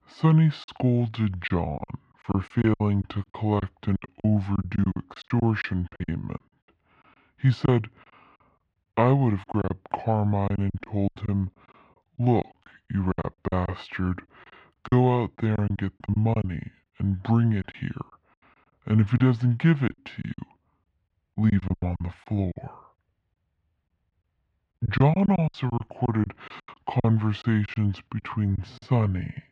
Sonny scolded John for failing to collect an overdue extortion payment. He said, I would have grabbed Carmine and told him, Look, you rat bastard, go out there and get the money and bring it here. And if he doesn't give it to you, leave him on the floor. John also recorded conversations between Sonny